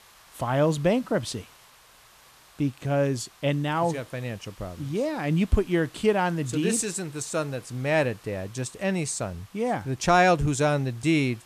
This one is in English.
files bankruptcy. Because and now he got financial problems. Yeah, and you put your kid on the so deed. So this isn't the son that's mad at dad. Just any son. Yeah, the child who's on the deed